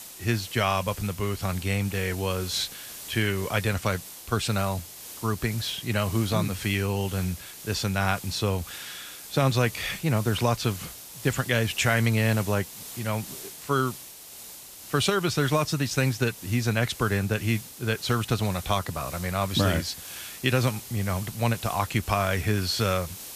his job up in the booth on game day was to identify personnel. Groupings, you know who's on the field and this and that, and so sounds like you know there's lots of different guys chiming in of like you know for for service. There's lots of these things that he's an expert in that he that service doesn't want to talk about. I mean, obviously right. he's, he doesn't you know want it to occupy his